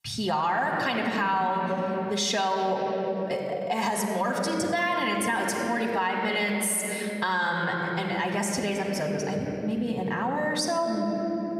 PR kind of mm-hmm. how the show has morphed into that and it's now it's 45 minutes um, and i guess today's episode was i think maybe an hour or so